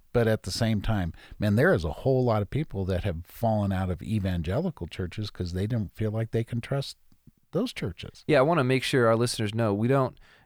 but at the same time man there is a whole lot of people that have fallen out of evangelical churches because they don't feel like they can trust those churches yeah i want to make sure our listeners know we don't